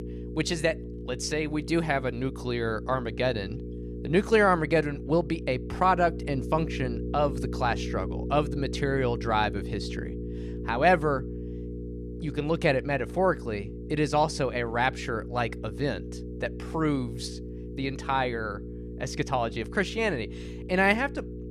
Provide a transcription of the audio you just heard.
which is that, let's say we do have a nuclear Armageddon. The nuclear Armageddon will be a product and function of the class struggle, of the material drive of history. However, you can look at it metaphorically. It is also a rapture-like event that proves the entire eschatology of christianity and i have